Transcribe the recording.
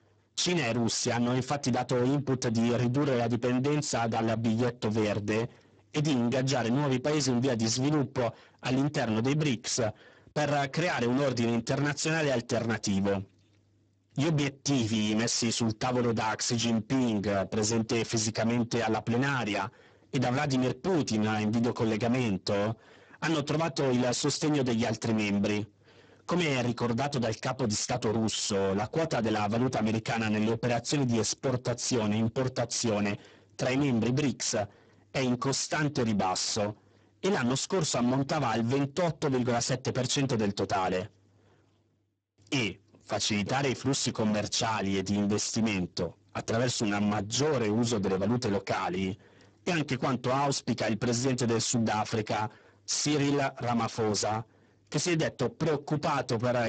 Cina e Russia hanno infatti dato input di ridurre la dipendenza dal biglietto verde, e di ingaggiare nuovi paesi in via di sviluppo all'interno dei BRICS per creare un ordine internazionale alternativo. Gli obiettivi messi sul tavolo da Xi Jinping, presente fisicamente alla plenaria, e da Vladimir Putin in videocollegamento, hanno trovato il sostegno degli altri membri. Come ricordato dal Capo di Stato russo, la quota della valuta americana nelle operazioni di esportazione e importazione tra i membri BRICS. È in costante ribasso e l'anno scorso ammontava al 28,7% del totale. E facilitare i flussi commerciali e di investimento attraverso un maggiore uso delle valute locali è anche quanto auspica il presidente del Sudafrica, Cyril Ramaphosa, che si è detto preoccupato per